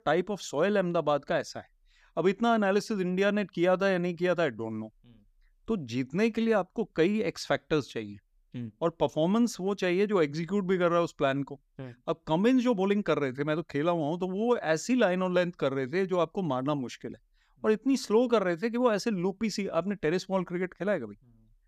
type of soil Ahmedabad का ऐसा है अब इतना एनालिसिस इंडिया ने किया था या नहीं किया था आई डोंट नो तो जीतने के लिए आपको कई एक्स फैक्टर्स चाहिए और परफॉर्मेंस वो चाहिए जो एग्जीक्यूट भी कर रहा है उस प्लान को अब कमिंस जो बॉलिंग कर रहे थे मैं तो खेला हुआ तो वो ऐसी लाइन और लेंथ कर रहे थे जो आपको मारना मुश्किल है और इतनी स्लो कर रहे थे कि वो ऐसे लूपी सी आपने टेनिस बॉल क्रिकेट खेला है कभी